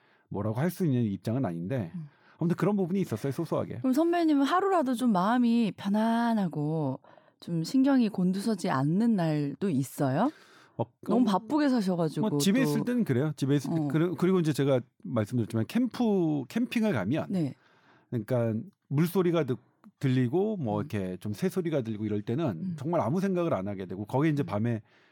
뭐라고 할수 있는 입장은 아닌데 아무튼 그런 부분이 있었어요 소소하게 그럼 선배님은 하루라도 좀 마음이 편안하고 좀 신경이 곤두서지 않는 날도 있어요? 너무 바쁘게 사셔가지고 뭐 집에 또. 있을 때는 그래요. 집에 있을 어. 때 그리고 이제 제가 말씀드렸지만 캠프 캠핑을 가면 네. 그러니까 물 소리가 들리고 뭐 이렇게 좀새 소리가 들리고 이럴 때는 정말 아무 생각을 안 하게 되고 거기에 이제 밤에